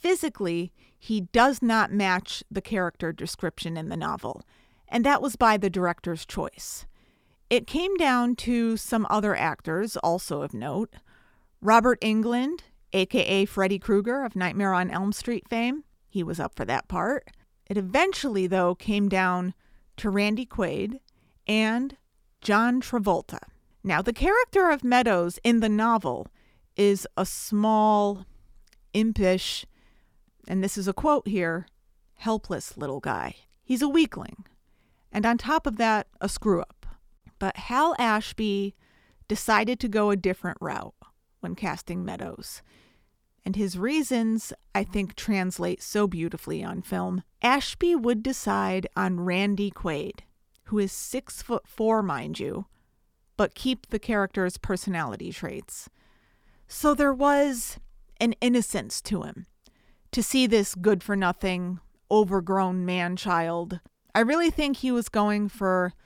physically he does not match the character description in the novel, and that was by the director's choice. It came down to some other actors, also of note Robert England, aka Freddy Krueger of Nightmare on Elm Street fame he was up for that part it eventually though came down to randy quaid and john travolta. now the character of meadows in the novel is a small impish and this is a quote here helpless little guy he's a weakling and on top of that a screw up but hal ashby decided to go a different route when casting meadows. And his reasons, I think, translate so beautifully on film. Ashby would decide on Randy Quaid, who is six foot four, mind you, but keep the character's personality traits. So there was an innocence to him to see this good for nothing, overgrown man child. I really think he was going for